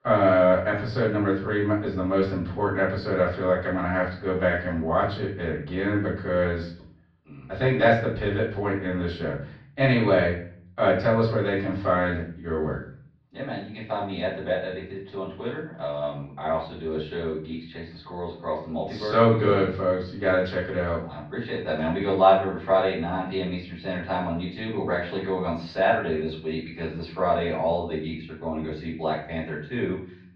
episode number three is the most important episode. I feel like I'm going to have to go back and watch it again because mm. I think that's the pivot point in the show. Anyway, uh, tell us where they can find your work yeah man you can find me at the bat Daddy on twitter um, i also do a show geeks chasing squirrels across the Multiverse. so we good go- folks you gotta check it out i appreciate that man we go live every friday at 9pm eastern standard time on youtube but we're actually going on saturday this week because this friday all of the geeks are going to go see black panther 2